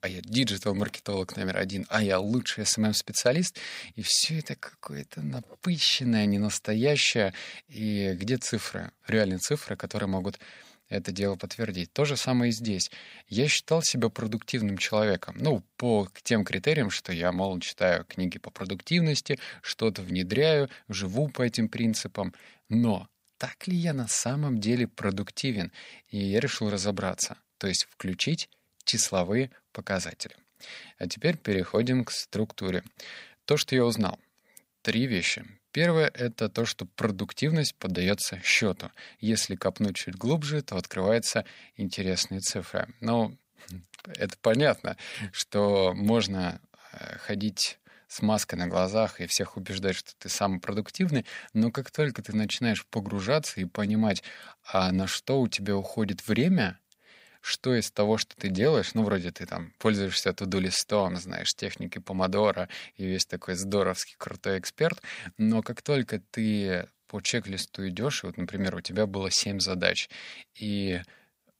а я диджитал маркетолог номер один, а я лучший СММ специалист И все это какое-то напыщенное, ненастоящее. И где цифры? Реальные цифры, которые могут это дело подтвердить. То же самое и здесь. Я считал себя продуктивным человеком. Ну, по тем критериям, что я, мол, читаю книги по продуктивности, что-то внедряю, живу по этим принципам. Но так ли я на самом деле продуктивен? И я решил разобраться. То есть включить числовые показатели. А теперь переходим к структуре. То, что я узнал. Три вещи. Первое — это то, что продуктивность поддается счету. Если копнуть чуть глубже, то открываются интересные цифры. Но это понятно, что можно ходить с маской на глазах и всех убеждать, что ты самый продуктивный, но как только ты начинаешь погружаться и понимать, а на что у тебя уходит время — что из того, что ты делаешь, ну, вроде ты там пользуешься туду листом, знаешь, техники помодора и весь такой здоровский крутой эксперт, но как только ты по чек-листу идешь, и вот, например, у тебя было семь задач, и